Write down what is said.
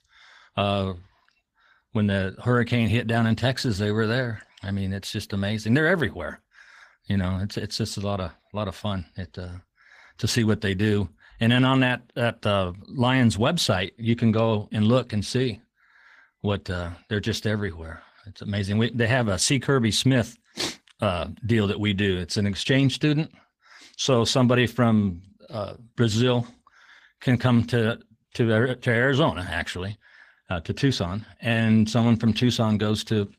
Uh, when the hurricane hit down in Texas, they were there. I mean, it's just amazing. They're everywhere. You know, it's it's just a lot of a lot of fun to uh, to see what they do. And then on that that uh, Lions website, you can go and look and see what uh, they're just everywhere. It's amazing. We they have a C. Kirby Smith uh, deal that we do. It's an exchange student, so somebody from uh, Brazil can come to to to Arizona, actually, uh, to Tucson, and someone from Tucson goes to